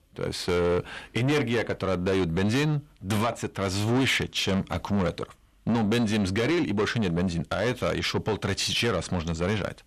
То есть э, энергия, которую дают бензин, 20 раз выше, чем аккумулятор. Но бензин сгорел, и больше нет бензина. А это еще полтора тысячи раз можно